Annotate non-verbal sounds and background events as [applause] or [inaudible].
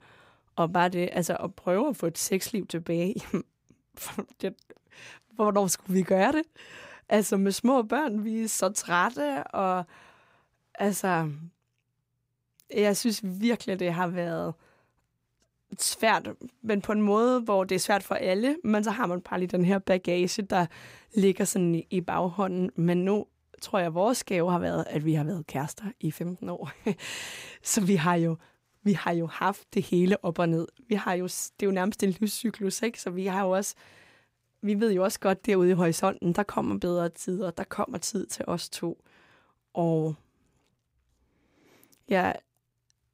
og bare det, altså at prøve at få et sexliv tilbage. [laughs] hvornår skulle vi gøre det? Altså med små børn, vi er så trætte, og altså, jeg synes virkelig, det har været svært, men på en måde, hvor det er svært for alle, men så har man bare lige den her bagage, der ligger sådan i baghånden, men nu tror jeg, at vores gave har været, at vi har været kærester i 15 år. Så vi har jo, vi har jo haft det hele op og ned. Vi har jo, det er jo nærmest en lyscyklus, ikke? Så vi har jo også, vi ved jo også godt derude i horisonten, der kommer bedre tider, der kommer tid til os to. Og ja,